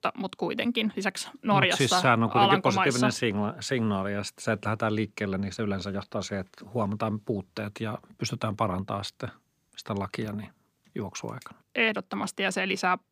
mutta kuitenkin lisäksi Norjassa, Nyt siis sehän on kuitenkin positiivinen signaali ja sit se, että lähdetään liikkeelle, niin se yleensä johtaa siihen, että huomataan puutteet ja pystytään parantamaan sitten sitä lakia, niin... Juoksuaikana. Ehdottomasti ja se lisää